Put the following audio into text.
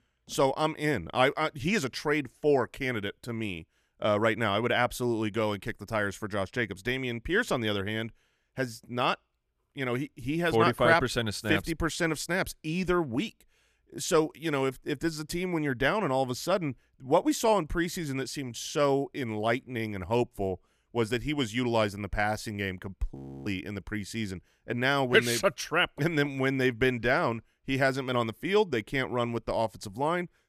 So I'm in. I, I he is a trade four candidate to me. Uh, right now, I would absolutely go and kick the tires for Josh Jacobs. Damian Pierce, on the other hand, has not, you know, he, he has 45% not of snaps. 50% of snaps either week. So, you know, if, if this is a team when you're down and all of a sudden, what we saw in preseason that seemed so enlightening and hopeful was that he was utilizing the passing game completely in the preseason. And now, when it's they, a trap. and then when they've been down, he hasn't been on the field. They can't run with the offensive line.